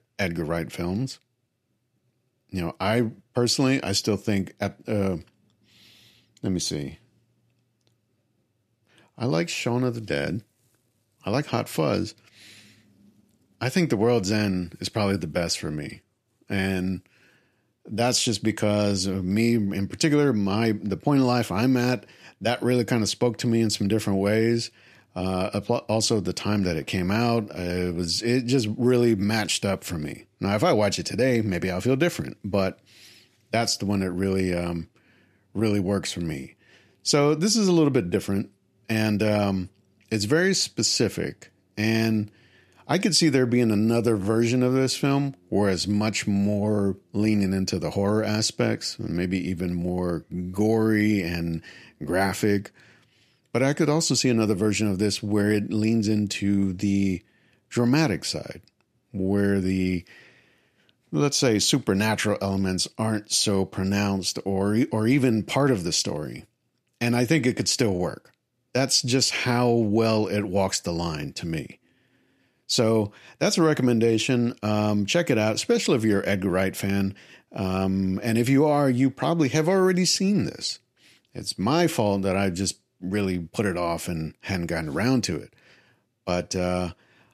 Edgar Wright films. You know, I personally I still think. At, uh, let me see. I like Shaun of the Dead. I like Hot Fuzz. I think The World's End is probably the best for me, and that's just because of me in particular, my the point of life I'm at, that really kind of spoke to me in some different ways. Uh, also, the time that it came out, it was it just really matched up for me. Now, if I watch it today, maybe I'll feel different, but that's the one that really, um, really works for me. So this is a little bit different. And um, it's very specific. And I could see there being another version of this film where it's much more leaning into the horror aspects and maybe even more gory and graphic. But I could also see another version of this where it leans into the dramatic side, where the, let's say, supernatural elements aren't so pronounced or, or even part of the story. And I think it could still work. That's just how well it walks the line to me. So that's a recommendation. Um, check it out, especially if you're an Edgar Wright fan. Um, and if you are, you probably have already seen this. It's my fault that I just really put it off and hadn't gotten around to it. But uh,